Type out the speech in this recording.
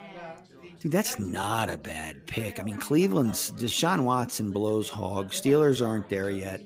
Dude, that's not a bad pick. I mean Cleveland's Deshaun Watson blows hog. Steelers aren't there yet.